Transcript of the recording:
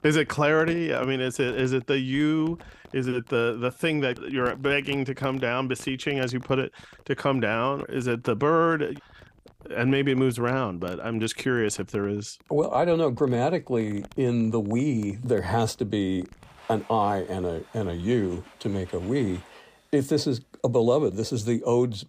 Is it clarity? I mean, is it is it the you? Is it the, the thing that you are begging to come down, beseeching, as you put it, to come down? Is it the bird? And maybe it moves around, but I am just curious if there is. Well, I don't know grammatically. In the we, there has to be an I and a and a you to make a we. If this is a beloved, this is the ode's